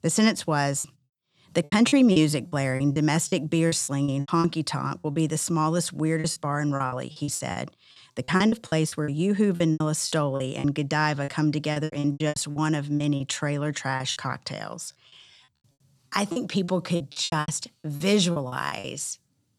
The sentence was, "The country music blaring, domestic beer slinging, honky tonk will be the smallest, weirdest bar in Raleigh." He said, "The kind of place where who vanilla stoli, and Godiva come together in just one of many trailer trash cocktails." I think people could just visualize